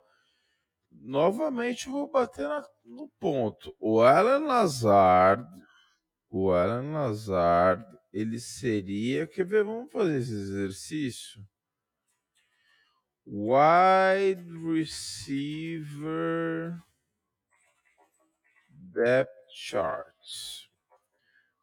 Novamente, eu vou bater no ponto. O Alan Lazard, o Alan Lazard ele seria. Quer ver? Vamos fazer esse exercício? Wide Receiver Depth Charts.